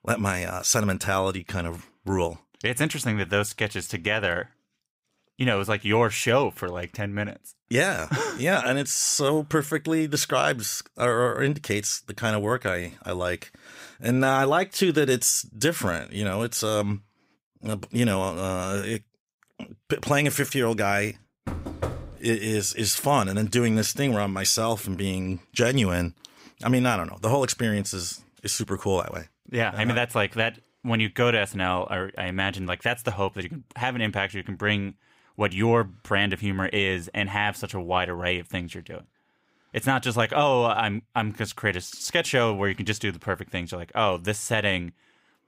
let my uh, sentimentality kind of rule. It's interesting that those sketches together, you know, it's like your show for like ten minutes. Yeah, yeah, and it's so perfectly describes or, or indicates the kind of work I, I like, and uh, I like too that it's different. You know, it's um, uh, you know, uh, it, p- playing a fifty year old guy. Is is fun, and then doing this thing where I'm myself and being genuine. I mean, I don't know. The whole experience is is super cool that way. Yeah, and I mean, I, that's like that when you go to SNL. I, I imagine like that's the hope that you can have an impact, you can bring what your brand of humor is, and have such a wide array of things you're doing. It's not just like oh, I'm I'm just create a sketch show where you can just do the perfect things. You're like oh, this setting